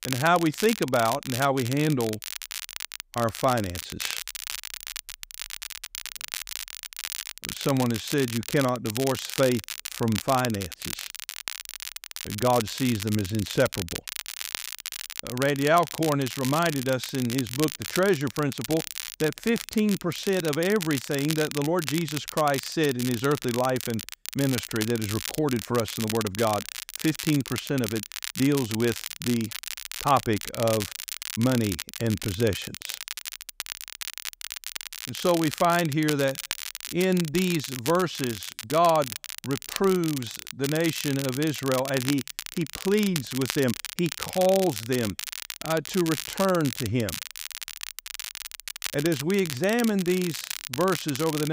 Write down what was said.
and how we think about and how we handle our finances. Someone has said you cannot divorce faith from finances. God sees them as inseparable. Randy Alcorn has reminded us in his book, The Treasure Principle, that 15% of everything that the Lord Jesus Christ said in his earthly life and ministry that is recorded for us in the Word of God, 15% of it deals with the topic of money and possessions. And so we find here that in these verses, God. Reproves the nation of Israel and he, he pleads with them. He calls them uh, to return to him. And as we examine these verses over the